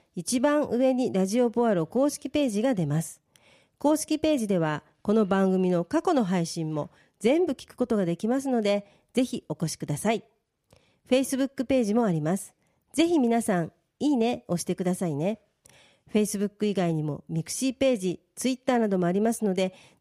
一番上にラジオポワロ公式ページが出ます。公式ページでは、この番組の過去の配信も全部聞くことができますので、ぜひお越しください。フェイスブックページもあります。ぜひ皆さん、いいね、押してくださいね。フェイスブック以外にも、ミクシーページ、ツイッターなどもありますので